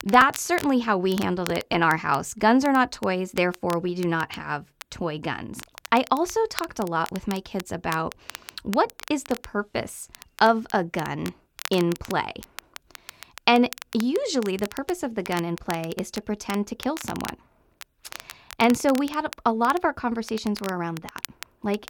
that's certainly how we handled it in our house. Guns are not toys, therefore, we do not have toy guns. I also talked a lot with my kids about what is the purpose of a gun in play. And usually the purpose of the gun in play is to pretend to kill someone. And so we had a, a lot of our conversations were around that. Like,